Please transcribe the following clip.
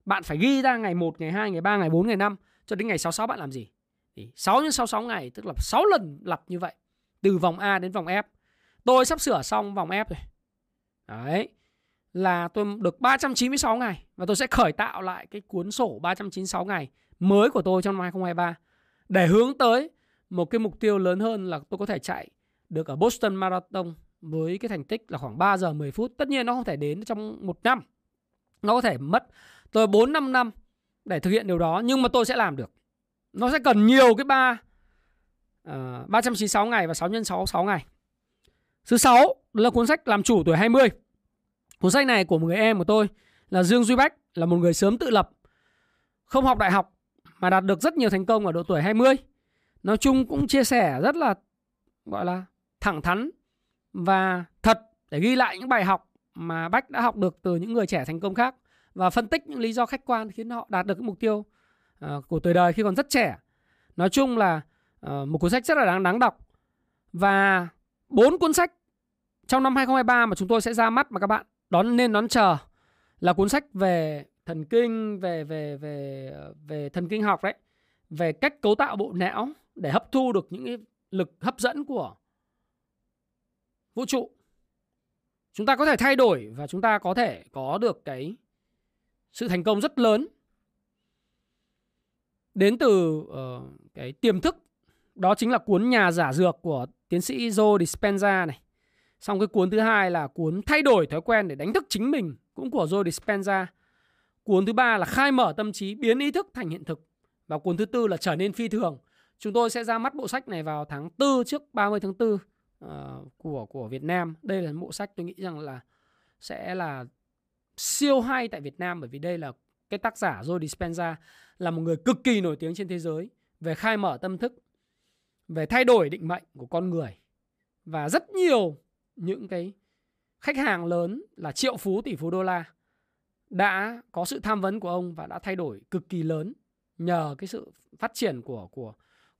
Bạn phải ghi ra ngày 1, ngày 2, ngày 3, ngày 4, ngày 5 cho đến ngày 66 bạn làm gì. Thì 6 đến 66 ngày tức là 6 lần lặp như vậy từ vòng A đến vòng F. Tôi sắp sửa xong vòng F rồi. Đấy, là tôi được 396 ngày và tôi sẽ khởi tạo lại cái cuốn sổ 396 ngày mới của tôi trong năm 2023 để hướng tới một cái mục tiêu lớn hơn là tôi có thể chạy được ở Boston Marathon với cái thành tích là khoảng 3 giờ 10 phút. Tất nhiên nó không thể đến trong 1 năm. Nó có thể mất tôi 4 5 năm để thực hiện điều đó nhưng mà tôi sẽ làm được. Nó sẽ cần nhiều cái 3 uh, 396 ngày và 6 x 6 6 ngày. Thứ 6 là cuốn sách làm chủ tuổi 20. Cuốn sách này của một người em của tôi là Dương Duy Bách, là một người sớm tự lập, không học đại học mà đạt được rất nhiều thành công ở độ tuổi 20. Nói chung cũng chia sẻ rất là gọi là thẳng thắn và thật để ghi lại những bài học mà Bách đã học được từ những người trẻ thành công khác và phân tích những lý do khách quan khiến họ đạt được mục tiêu của tuổi đời khi còn rất trẻ. Nói chung là một cuốn sách rất là đáng đáng đọc và bốn cuốn sách trong năm 2023 mà chúng tôi sẽ ra mắt mà các bạn đón nên đón chờ là cuốn sách về thần kinh về về về về thần kinh học đấy về cách cấu tạo bộ não để hấp thu được những cái lực hấp dẫn của vũ trụ chúng ta có thể thay đổi và chúng ta có thể có được cái sự thành công rất lớn đến từ uh, cái tiềm thức đó chính là cuốn nhà giả dược của tiến sĩ Joe Dispenza này. Xong cái cuốn thứ hai là cuốn Thay đổi thói quen để đánh thức chính mình, cũng của Joe Dispenza. Cuốn thứ ba là Khai mở tâm trí biến ý thức thành hiện thực và cuốn thứ tư là Trở nên phi thường. Chúng tôi sẽ ra mắt bộ sách này vào tháng 4 trước 30 tháng 4 uh, của của Việt Nam. Đây là một bộ sách tôi nghĩ rằng là sẽ là siêu hay tại Việt Nam bởi vì đây là cái tác giả Joe Dispenza là một người cực kỳ nổi tiếng trên thế giới về khai mở tâm thức, về thay đổi định mệnh của con người và rất nhiều những cái khách hàng lớn là triệu phú tỷ phú đô la đã có sự tham vấn của ông và đã thay đổi cực kỳ lớn nhờ cái sự phát triển của của